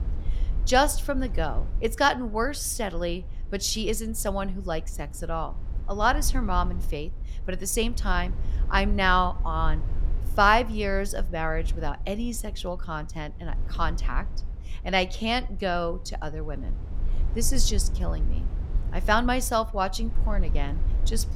Just from the go, it's gotten worse steadily, but she isn't someone who likes sex at all. A lot is her mom and Faith, but at the same time, I'm now on five years of marriage without any sexual content and contact. And I can't go to other women. This is just killing me. I found myself watching porn again, just